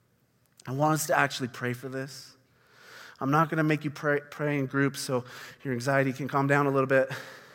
I want us to actually pray for this. I'm not going to make you pray, pray in groups so your anxiety can calm down a little bit.